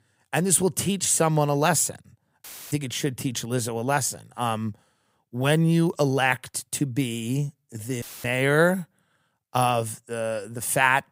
And this will teach someone a lesson. think it should teach Lizzo a lesson. Um, when you elect to be the mayor of the the fat